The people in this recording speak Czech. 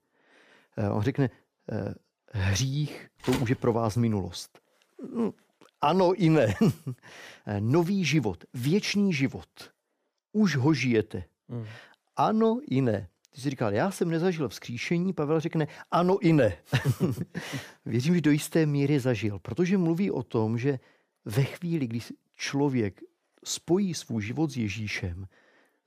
On řekne hřích, to už je pro vás minulost. Ano, jiné. Nový život, věčný život. Už ho žijete. Ano, jiné. Ty jsi říkal, já jsem nezažil v zkříšení, Pavel řekne ano, jiné. Věřím, že do jisté míry zažil, protože mluví o tom, že ve chvíli, když člověk spojí svůj život s Ježíšem.